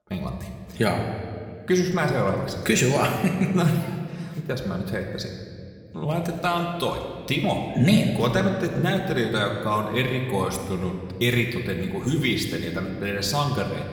Joo. Kysyks mä seuraavaksi? Kysy vaan. no Mitäs mä nyt heittäisin? Laitetaan toi. Timo. Niin. Kun on tämmöitä näyttelijöitä, jotka on erikoistunut eritoten niin hyvisten ja tämmöiden